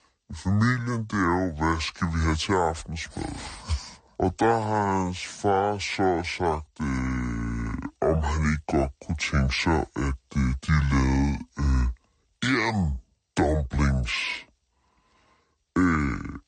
i familien, det er jo, hvad skal vi have til aftensmad? og der har hans far så sagt, øh, om han ikke godt kunne tænke sig, at øh, de lavede ærendumblings. Øh, øh,